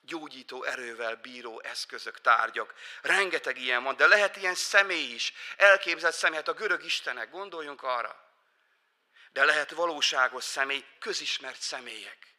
gyógyító erővel bíró eszközök, tárgyak. Rengeteg ilyen van, de lehet ilyen személy is. Elképzelt személy, hát a görög Istenek, gondoljunk arra. De lehet valóságos személy, közismert személyek,